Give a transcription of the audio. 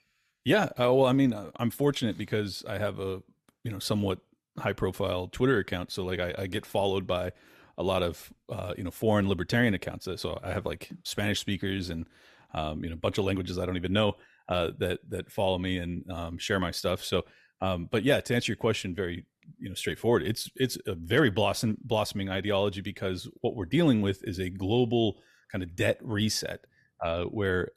Yeah. Uh, well, I mean, uh, I'm fortunate because I have a you know somewhat high-profile twitter account so like I, I get followed by a lot of uh, you know foreign libertarian accounts so i have like spanish speakers and um, you know a bunch of languages i don't even know uh, that that follow me and um, share my stuff so um, but yeah to answer your question very you know straightforward it's it's a very blossom, blossoming ideology because what we're dealing with is a global kind of debt reset uh, where